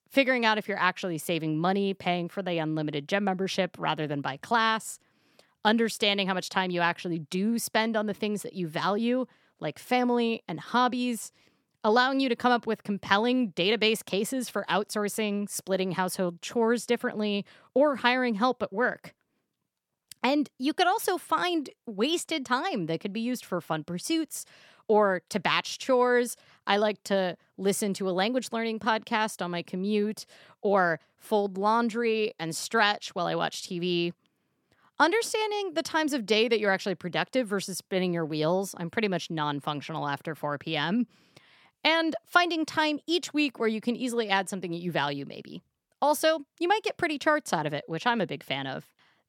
figuring out if you're actually saving money paying for the unlimited gem membership rather than by class, understanding how much time you actually do spend on the things that you value, like family and hobbies, allowing you to come up with compelling database cases for outsourcing, splitting household chores differently, or hiring help at work. And you could also find wasted time that could be used for fun pursuits or to batch chores. I like to listen to a language learning podcast on my commute or fold laundry and stretch while I watch TV. Understanding the times of day that you're actually productive versus spinning your wheels. I'm pretty much non functional after 4 p.m. And finding time each week where you can easily add something that you value, maybe. Also, you might get pretty charts out of it, which I'm a big fan of